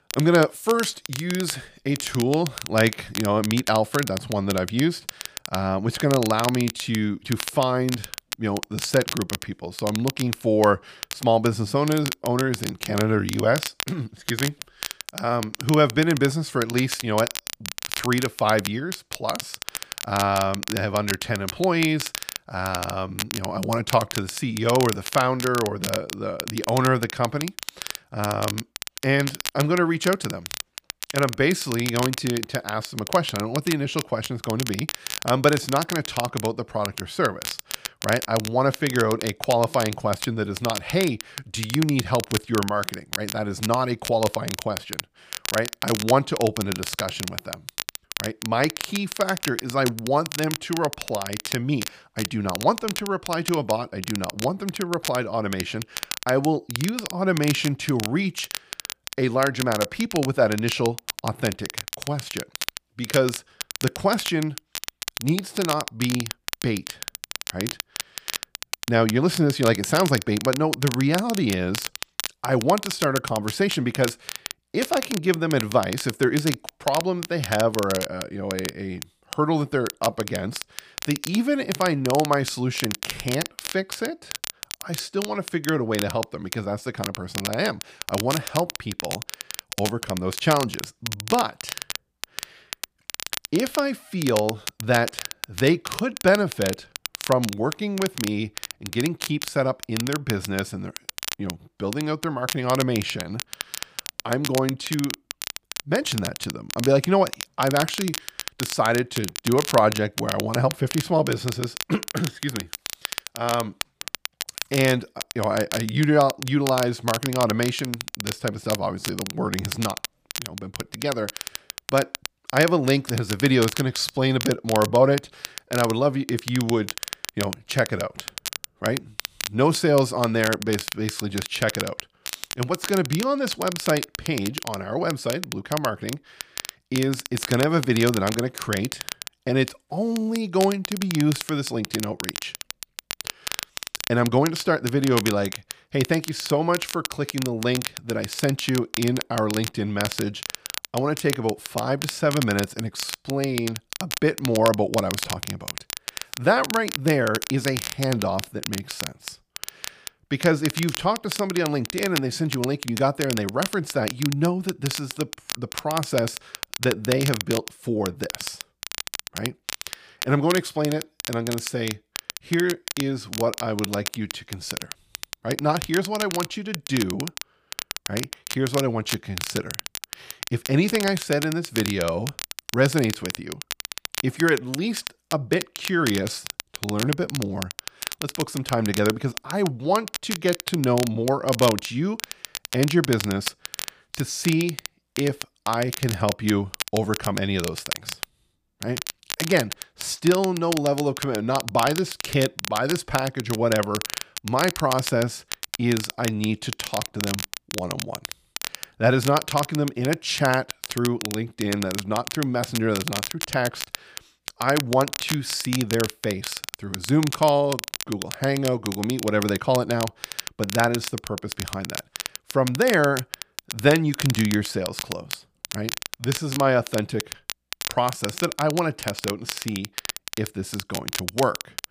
I'm going to first use a tool like you know Meet Alfred. That's one that I've used, uh, which is going to allow me to to find. You know the set group of people, so I'm looking for small business owners, owners in Canada or U.S. excuse me, um, who have been in business for at least you know at three to five years plus. Um, they have under ten employees. Um, you know, I want to talk to the CEO or the founder or the the, the owner of the company, um, and I'm going to reach out to them, and I'm basically going to to ask them a question. I don't know what the initial question is going to be, um, but it's not going to talk about the product or service right i want to figure out a qualifying question that is not hey do you need help with your marketing right that is not a qualifying question right i want to open a discussion with them right my key factor is i want them to reply to me i do not want them to reply to a bot i do not want them to reply to automation i will use automation to reach a large amount of people with that initial authentic question because the question needs to not be bait right now you're listening to this, you're like, it sounds like bait, but no, the reality is I want to start a conversation because if I can give them advice, if there is a problem that they have or a, a you know a, a hurdle that they're up against, that even if I know my solution can't fix it, I still want to figure out a way to help them because that's the kind of person that I am. I want to help people overcome those challenges. But if I feel that they could benefit from working with me and getting keep set up in their business and they're you know building out their marketing automation i'm going to mention that to them i'll be like you know what i've actually decided to do a project where i want to help 50 small businesses excuse me um, and you know I, I utilize marketing automation this type of stuff obviously the wording has not you know been put together but i have a link that has a video that's going to explain a bit more about it and i would love you if you would you know, check it out, right? No sales on there. Basically, just check it out. And what's gonna be on this website page on our website, Blue Cow Marketing, is it's gonna have a video that I'm gonna create and it's only going to be used for this LinkedIn outreach. And I'm going to start the video, and be like, hey, thank you so much for clicking the link that I sent you in our LinkedIn message. I wanna take about five to seven minutes and explain a bit more about what I was talking about. That right there is a handoff that makes sense. Because if you've talked to somebody on LinkedIn and they send you a link and you got there and they reference that, you know that this is the, the process that they have built for this, right? And I'm going to explain it and I'm going to say, here is what I would like you to consider, right? Not here's what I want you to do, right? Here's what I want you to consider. If anything I said in this video resonates with you, if you're at least a bit curious to learn a bit more let's book some time together because i want to get to know more about you and your business to see if i can help you overcome any of those things right again still no level of commitment not buy this kit buy this package or whatever my process is i need to talk to them one-on-one that is not talking to them in a chat through linkedin that is not through messenger that is not through text I want to see their face through a Zoom call, Google Hangout, Google Meet, whatever they call it now. But that is the purpose behind that. From there, then you can do your sales close, right? This is my authentic process that I want to test out and see if this is going to work.